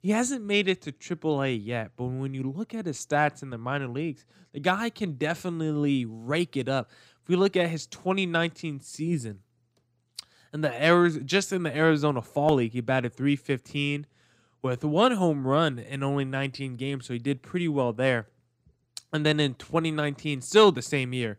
He hasn't made it to AAA yet. But when you look at his stats in the minor leagues, the guy can definitely rake it up. If we look at his 2019 season, and the errors just in the arizona fall league he batted 315 with one home run in only 19 games so he did pretty well there and then in 2019 still the same year